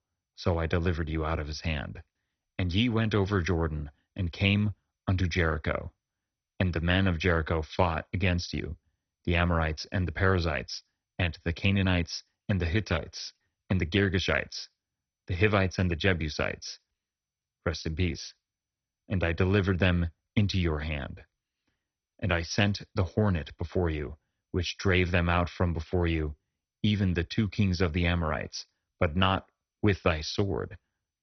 so I delivered you out of his hand. And ye went over Jordan and came unto Jericho. And the men of Jericho fought against you the Amorites and the Perizzites, and the Canaanites and the Hittites, and the Girgashites, the Hivites and the Jebusites. Rest in peace. And I delivered them into your hand. And I sent the hornet before you, which drave them out from before you, even the two kings of the Amorites, but not with thy sword,